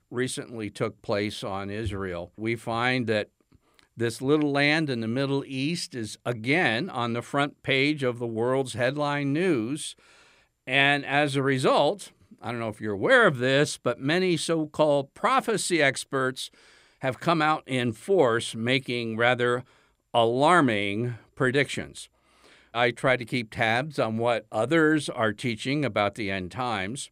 recently took place on Israel. We find that this little land in the Middle East is again on the front page of the world's headline news. And as a result, I don't know if you're aware of this, but many so called prophecy experts have come out in force making rather alarming predictions i try to keep tabs on what others are teaching about the end times